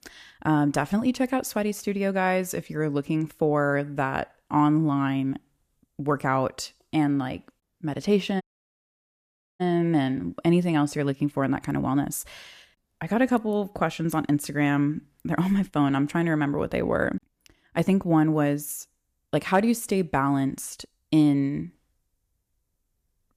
definitely check out Sweaty Studio Guys if you're looking for that online workout and like meditation and anything else you're looking for in that kind of wellness. I got a couple of questions on Instagram. They're on my phone. I'm trying to remember what they were. I think one was like how do you stay balanced in